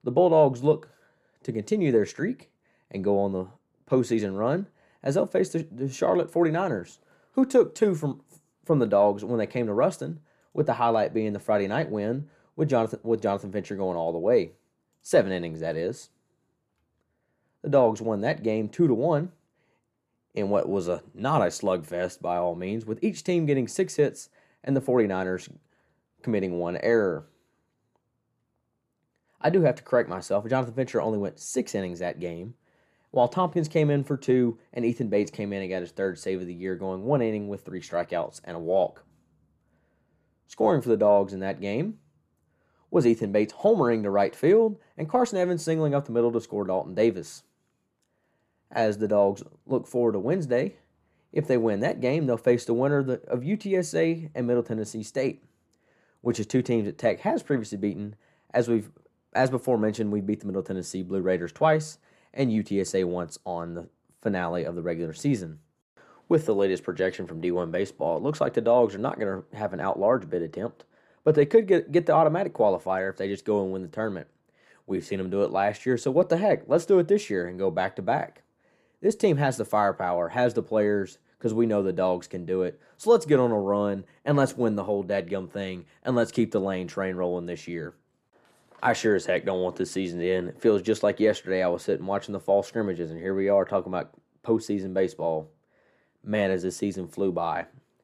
The Bulldogs look to continue their streak and go on the postseason run as they'll face the Charlotte 49ers who took 2 from, from the dogs when they came to Ruston, with the highlight being the friday night win with jonathan with venture jonathan going all the way 7 innings that is the dogs won that game 2 to 1 in what was a not-a-slugfest by all means with each team getting 6 hits and the 49ers committing one error i do have to correct myself but jonathan venture only went 6 innings that game while Tompkins came in for two, and Ethan Bates came in and got his third save of the year, going one inning with three strikeouts and a walk. Scoring for the Dogs in that game was Ethan Bates homering the right field, and Carson Evans singling up the middle to score Dalton Davis. As the Dogs look forward to Wednesday, if they win that game, they'll face the winner of UTSA and Middle Tennessee State, which is two teams that Tech has previously beaten. As we've, as before mentioned, we beat the Middle Tennessee Blue Raiders twice and UTSA once on the finale of the regular season. With the latest projection from D1 baseball, it looks like the dogs are not going to have an outlarge bid attempt, but they could get, get the automatic qualifier if they just go and win the tournament. We've seen them do it last year, so what the heck, let's do it this year and go back to back. This team has the firepower, has the players, because we know the dogs can do it. So let's get on a run and let's win the whole dadgum thing and let's keep the lane train rolling this year. I sure as heck don't want this season to end. It feels just like yesterday I was sitting watching the fall scrimmages, and here we are talking about postseason baseball. Man, as this season flew by,